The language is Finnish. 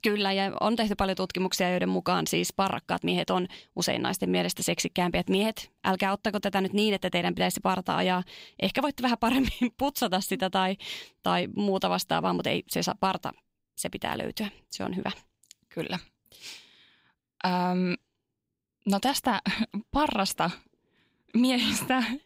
Kyllä, ja on tehty paljon tutkimuksia, joiden mukaan siis parrakkaat miehet on usein naisten mielestä seksikkäämpiä. miehet, älkää ottako tätä nyt niin, että teidän pitäisi partaa ja Ehkä voitte vähän paremmin putsata sitä tai, tai muuta vastaavaa, mutta ei se saa, parta, se pitää löytyä. Se on hyvä. Kyllä. Öm, no tästä parrasta. Miehistä